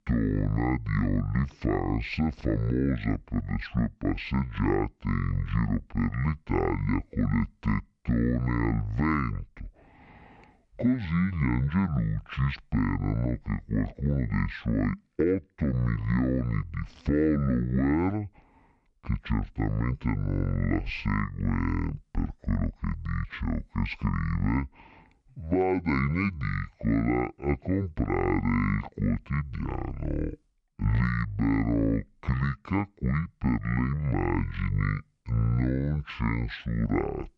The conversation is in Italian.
di OnlyFans, famosa per le sue passeggiate in giro per l'Italia con le Tettone al Vento. Così gli Angelucci sperano che qualcuno dei suoi 8 milioni di follower, che certamente non la segue per quello che dice o che scrive, vada in edicola a comprare il quotidiano. Libero, clicca qui per le immagini non